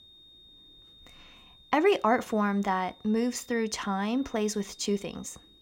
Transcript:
Every art form that moves through time plays with two things